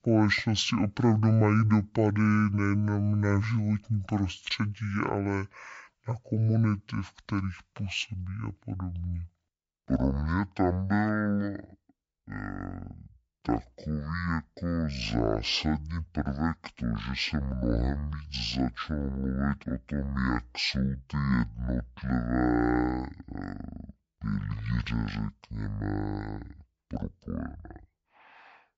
opravdu mají dopady nejenom na životní prostředí, ale na komunity, v kterých působí a podobně. Pro mě tam byl takový jako zásadní prvek to, že se mnohem víc začalo mluvit o tom, jak jsou ty jednotlivé pilíře, řekněme, propojené.